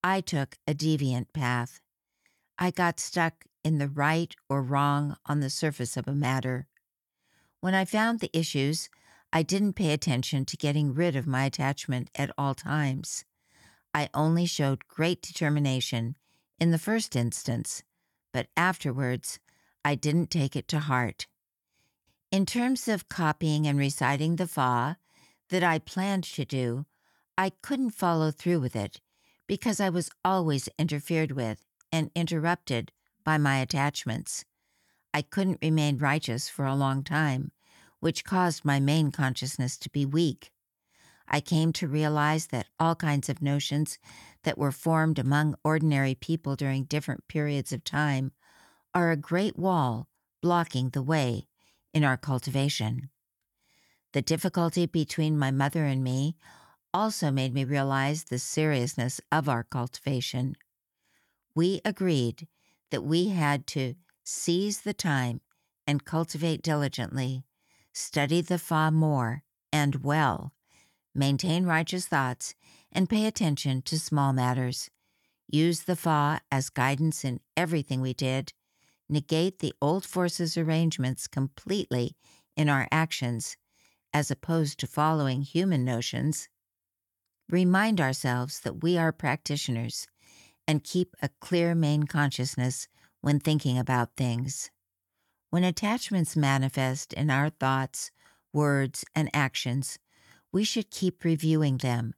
I took a deviant path. I got stuck in the right or wrong on the surface of a matter. When I found the issues, I didn't pay attention to getting rid of my attachment at all times. I only showed great determination in the first instance, but afterwards I didn't take it to heart. In terms of copying and reciting the Fa that I planned to do, I couldn't follow through with it because I was always interfered with and interrupted by my attachments. I couldn't remain righteous for a long time, which caused my main consciousness to be weak. I came to realize that all kinds of notions that were formed among ordinary people during different periods of time are a great wall blocking the way in our cultivation. The difficulty between my mother and me. Also, made me realize the seriousness of our cultivation. We agreed that we had to seize the time and cultivate diligently, study the Fa more and well, maintain righteous thoughts and pay attention to small matters, use the Fa as guidance in everything we did, negate the old forces arrangements completely in our actions, as opposed to following human notions. Remind ourselves that we are practitioners and keep a clear main consciousness when thinking about things. When attachments manifest in our thoughts, words, and actions, we should keep reviewing them